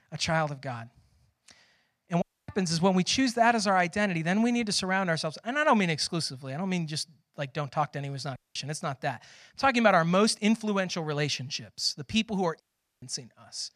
a child of God. And what happens is when we choose that as our identity, then we need to surround ourselves. And I don't mean exclusively, I don't mean just. Like don't talk to anyone who's not Christian. It's not that. I'm talking about our most influential relationships, the people who are influencing us.